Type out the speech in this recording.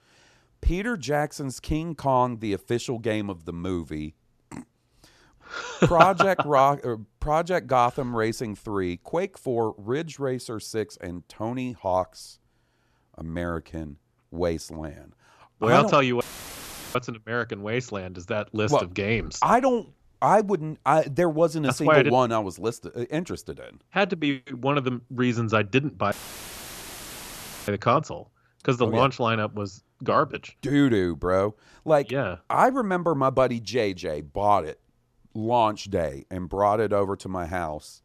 Peter Jackson's King Kong The Official Game of the Movie. Project Rock. Or, project gotham racing 3 quake 4 ridge racer 6 and tony hawk's american wasteland Well, i'll tell you what's an american wasteland is that list well, of games i don't i wouldn't i there wasn't a That's single I one i was listed uh, interested in had to be one of the reasons i didn't buy the console because the oh, launch yeah. lineup was garbage doo-doo bro like yeah i remember my buddy jj bought it launch day and brought it over to my house